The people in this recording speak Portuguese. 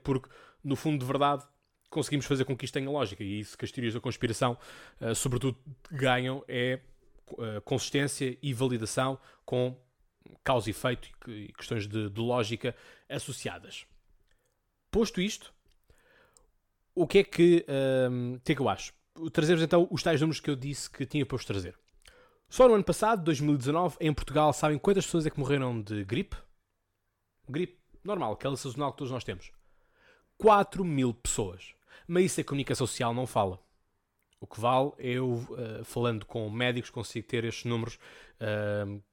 porque no fundo de verdade conseguimos fazer com que isto tenha lógica. E isso que as teorias da conspiração, uh, sobretudo, ganham é uh, consistência e validação com causa e efeito que, e questões de, de lógica associadas. Posto isto, o que é que eu uh, acho? Trazemos então os tais números que eu disse que tinha para vos trazer. Só no ano passado, 2019, em Portugal, sabem quantas pessoas é que morreram de gripe? Gripe normal, aquela sazonal que todos nós temos. 4 mil pessoas. Mas isso é a comunicação social não fala. O que vale eu, falando com médicos, consigo ter estes números